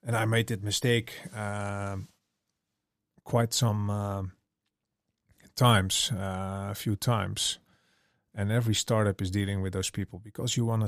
And I made that mistake uh, quite some uh, times, uh, a few times. And every startup is dealing with those people because you want to